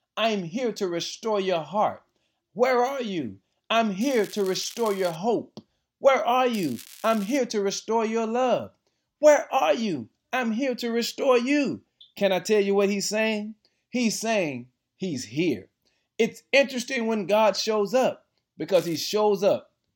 I'm here to restore your heart. Where are you? I'm here to restore your hope. Where are you? I'm here to restore your love. Where are you? I'm here to restore you. Can I tell you what He's saying? He's saying He's here. It's interesting when God shows up because he shows up